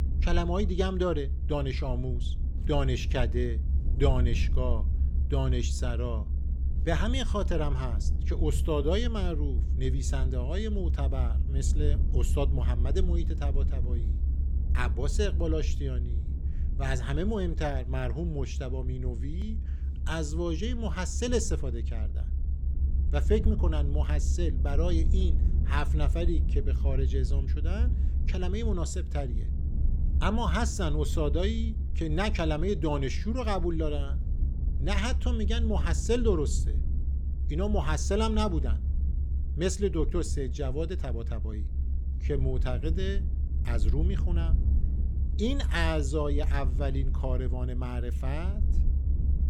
کلمه های دیگه هم داره دانش آموز دانشکده دانشگاه دانشسرا به همین خاطرم هست که استادای معروف نویسنده های معتبر مثل استاد محمد محیط تبا طبع تبایی عباس اقبالاشتیانی و از همه مهمتر مرحوم مشتبا مینوی از واژه محصل استفاده کردن و فکر میکنن محصل برای این هفت نفری که به خارج اعزام شدن کلمه مناسب تریه اما هستن استادایی که نه کلمه دانشجو رو قبول دارن نه حتی میگن محصل درسته اینا محصل هم نبودن مثل دکتر سید جواد تبا تبایی که معتقده از رو میخونم این اعضای اولین کاروان معرفت